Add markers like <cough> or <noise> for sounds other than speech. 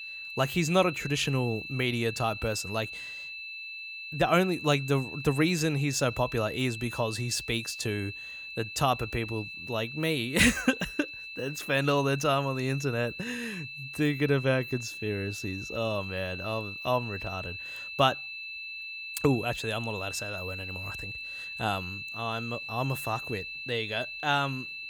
like he's not a traditional media type person. Like the only like the the reason he's so popular is because he speaks to the type of people like me. <laughs> And spend all their time on the internet thinking about conspiracies. Oh man, I'm, I'm retarded. But, oh, actually, I'm not allowed to say that word anymore, I think. Um, I'm I'm a fuckwit. There you go. Um,